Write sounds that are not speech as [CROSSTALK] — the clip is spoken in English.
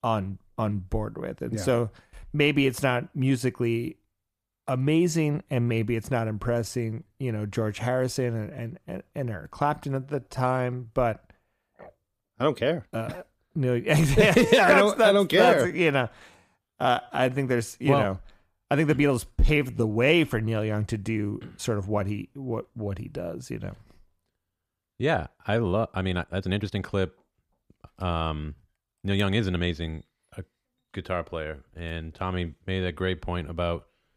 on on board with. And yeah. so maybe it's not musically amazing and maybe it's not impressing, you know, George Harrison and, and, and, and Eric Clapton at the time, but. I don't care. Uh, no, [LAUGHS] <that's>, [LAUGHS] I, don't, I don't care. You know, uh, I think there's, you well, know. I think the Beatles paved the way for Neil Young to do sort of what he, what, what he does, you know? Yeah. I love, I mean, that's an interesting clip. Um, Neil Young is an amazing uh, guitar player and Tommy made a great point about,